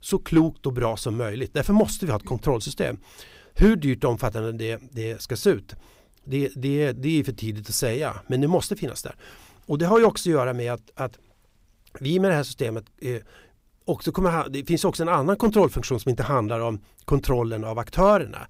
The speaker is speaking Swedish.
så klokt och bra som möjligt. Därför måste vi ha ett kontrollsystem. Hur dyrt omfattande det, det ska se ut det, det, det är för tidigt att säga men det måste finnas där. Och det har ju också att göra med att, att vi med det här systemet eh, Kommer, det finns också en annan kontrollfunktion som inte handlar om kontrollen av aktörerna